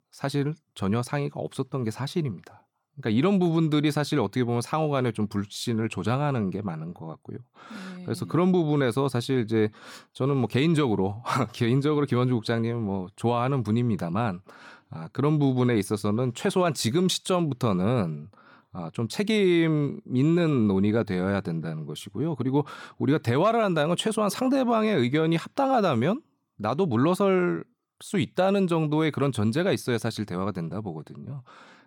사실 전혀 상의가 없었던 게 사실입니다. 그러니까 이런 부분들이 사실 어떻게 보면 상호 간에 좀 불신을 조장하는 게 많은 것 같고요. 네. 그래서 그런 부분에서 사실 이제 저는 뭐 개인적으로, 개인적으로 김원주 국장님 뭐 좋아하는 분입니다만, 그런 부분에 있어서는 최소한 지금 시점부터는 아, 좀 책임 있는 논의가 되어야 된다는 것이고요. 그리고 우리가 대화를 한다는 건 최소한 상대방의 의견이 합당하다면 나도 물러설 수 있다는 정도의 그런 전제가 있어야 사실 대화가 된다 보거든요.